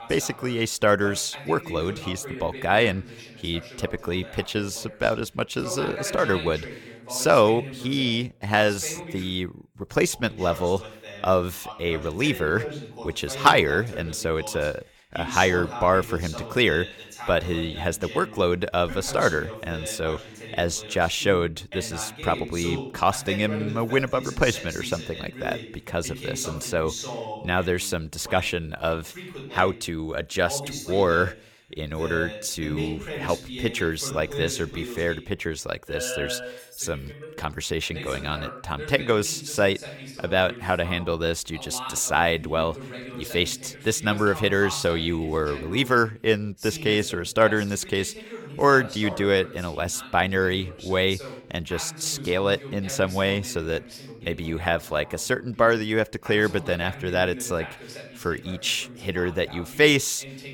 basically a starter's workload. He's the bulk guy, and he typically pitches about as much as a starter would. So he has the replacement level. Of a reliever, which is higher. And so it's a, a higher bar for him to clear, but he has the workload of a starter. And so, as Josh showed, this is probably costing him a win above replacement or something like that because of this. And so, now there's some discussion of how to adjust war in order to help pitchers like this or be fair to pitchers like this. There's some conversation going on at Tom Tango's site. About how to handle this? Do you just decide, well, you faced this number of hitters, so you were a reliever in this case, or a starter in this case? Or do you do it in a less binary way and just scale it in some way so that maybe you have like a certain bar that you have to clear, but then after that, it's like for each hitter that you face,